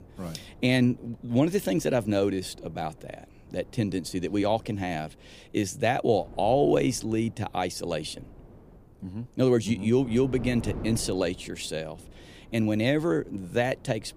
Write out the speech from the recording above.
Right. And one of the things that I've noticed about that, that tendency that we all can have, is that will always lead to isolation. In other words mm-hmm. you you'll, you'll begin to insulate yourself and whenever that takes